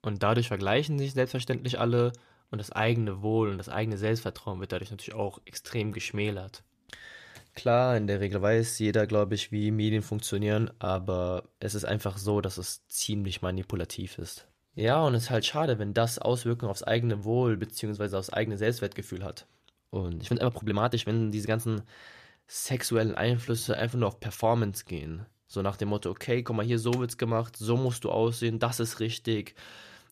Und dadurch vergleichen sich selbstverständlich alle und das eigene Wohl und das eigene Selbstvertrauen wird dadurch natürlich auch extrem geschmälert. Klar, in der Regel weiß jeder, glaube ich, wie Medien funktionieren, aber es ist einfach so, dass es ziemlich manipulativ ist. Ja, und es ist halt schade, wenn das Auswirkungen aufs eigene Wohl bzw. aufs eigene Selbstwertgefühl hat. Und ich finde es einfach problematisch, wenn diese ganzen sexuellen Einflüsse einfach nur auf Performance gehen. So nach dem Motto, okay, guck mal, hier so wird's gemacht, so musst du aussehen, das ist richtig,